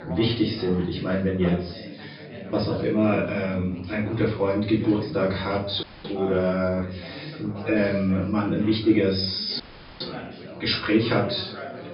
wichtig sind. Ich meine, wenn jetzt was auch immer ähm, ein guter Freund Geburtstag hat oder ähm, man ein wichtiges Gespräch hat,